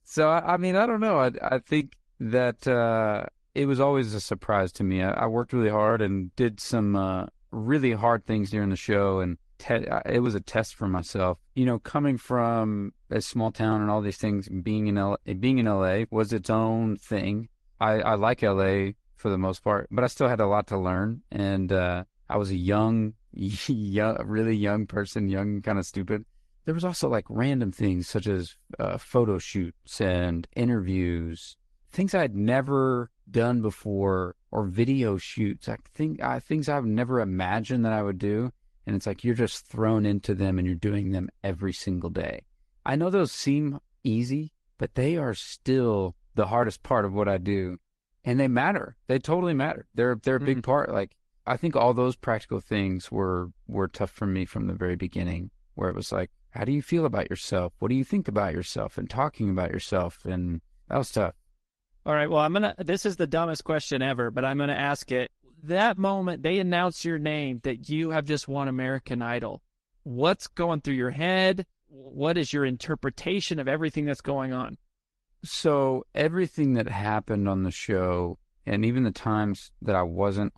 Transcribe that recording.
So, I mean, I don't know. I, I think that uh, it was always a surprise to me. I, I worked really hard and did some, uh, Really hard things during the show, and te- it was a test for myself. You know, coming from a small town, and all these things being in l being in L A was its own thing. I, I like L A for the most part, but I still had a lot to learn, and uh, I was a young, y- young, really young person, young, kind of stupid. There was also like random things such as uh, photo shoots and interviews, things I had never. Done before or video shoots. I think I, things I've never imagined that I would do, and it's like you're just thrown into them and you're doing them every single day. I know those seem easy, but they are still the hardest part of what I do, and they matter. They totally matter. They're they're a mm. big part. Like I think all those practical things were were tough for me from the very beginning, where it was like, how do you feel about yourself? What do you think about yourself? And talking about yourself, and that was tough. All right, well, I'm going to, this is the dumbest question ever, but I'm going to ask it. That moment they announced your name, that you have just won American Idol. What's going through your head? What is your interpretation of everything that's going on? So everything that happened on the show, and even the times that I wasn't